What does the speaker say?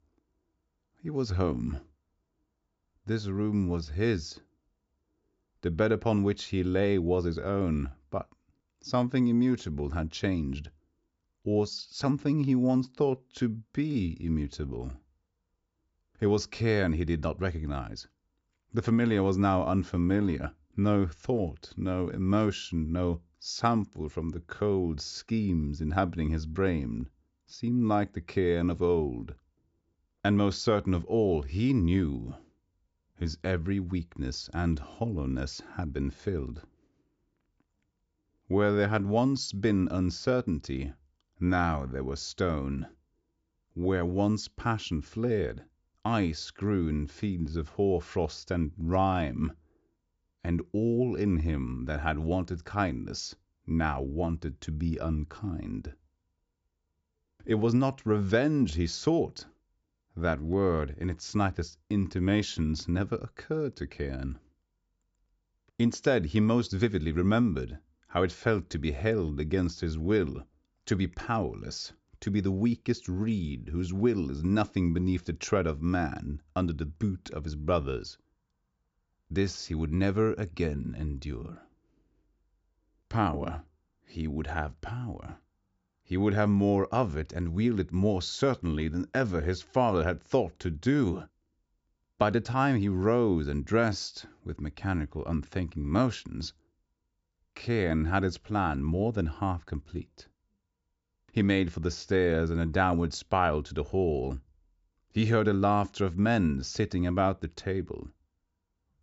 he was home. This room was his. The bed upon which he lay was his own, but something immutable had changed, or something he once thought to be immutable. It was Cairn he did not recognize. The familiar was now unfamiliar. No thought, no emotion, no sample from the cold schemes inhabiting his brain seemed like the Cairn of old. And most certain of all, he knew his every weakness and hollowness had been filled. where there had once been uncertainty, now there was stone; where once passion flared, ice grew in fields of hoar frost and rime; and all in him that had wanted kindness now wanted to be unkind. it was not revenge he sought. That word, in its slightest intimations, never occurred to Cairn. Instead, he most vividly remembered how it felt to be held against his will, to be powerless, to be the weakest reed whose will is nothing beneath the tread of man, under the boot of his brothers. This he would never again endure. Power, he would have power. He would have more of it and wield it more certainly than ever his father had thought to do. By the time he rose and dressed, with mechanical, unthinking motions, Cairn had his plan more than half complete. He made for the stairs in a downward spiral to the hall. He heard the laughter of men sitting about the table.